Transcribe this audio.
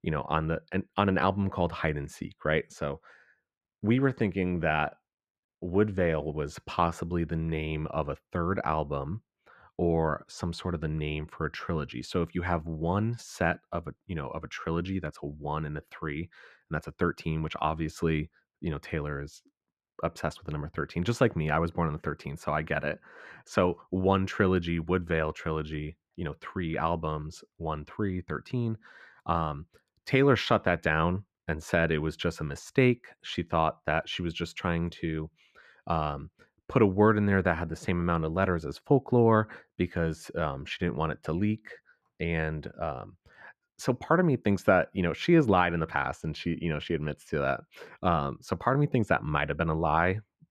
you know, on the an, on an album called Hide and Seek. Right, so we were thinking that Woodvale was possibly the name of a third album, or some sort of the name for a trilogy. So if you have one set of a, you know of a trilogy, that's a one and a three, and that's a thirteen, which obviously you know, Taylor is obsessed with the number 13, just like me. I was born on the 13th, so I get it. So one trilogy, Woodvale trilogy, you know, three albums, one, three, 13. Um, Taylor shut that down and said it was just a mistake. She thought that she was just trying to, um, put a word in there that had the same amount of letters as folklore because, um, she didn't want it to leak. And, um, so, part of me thinks that, you know, she has lied in the past and she, you know, she admits to that. Um, so, part of me thinks that might have been a lie.